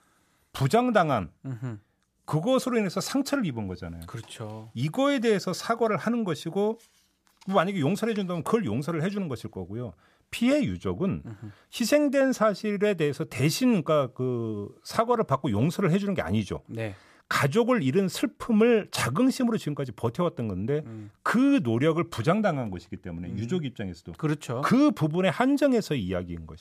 부정당한 그것으로 인해서 상처를 입은 거잖아요. 그렇죠. 이거에 대해서 사과를 하는 것이고. 만약에 용서해준다면 그걸 용서를 해주는 것일 거고요. 피해 유족은 희생된 사실에 대해서 대신 그러니까 그 사과를 받고 용서를 해주는 게 아니죠. 네. 가족을 잃은 슬픔을 자긍심으로 지금까지 버텨왔던 건데 음. 그 노력을 부장당한 것이기 때문에 음. 유족 입장에서도 그렇죠. 그 부분에 한정해서 이야기인